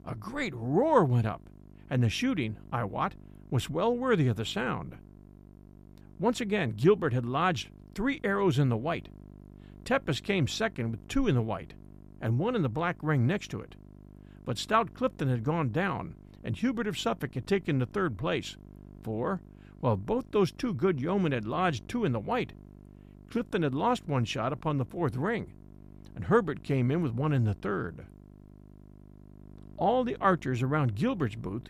a great roar went up, and the shooting, i wot, was well worthy of the sound. once again gilbert had lodged three arrows in the white. tepis came second with two in the white, and one in the black ring next to it. but stout clifton had gone down. And Hubert of Suffolk had taken the third place, for, while both those two good yeomen had lodged two in the white, Clifton had lost one shot upon the fourth ring, and Herbert came in with one in the third. All the archers around Gilbert's booth